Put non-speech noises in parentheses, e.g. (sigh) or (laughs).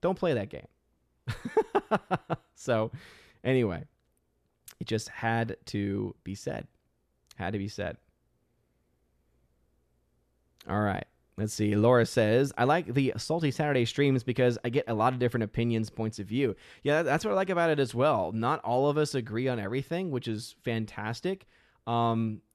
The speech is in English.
don't play that game. (laughs) so, anyway, it just had to be said, had to be said. All right, let's see. Laura says, "I like the salty Saturday streams because I get a lot of different opinions, points of view." Yeah, that's what I like about it as well. Not all of us agree on everything, which is fantastic. Um,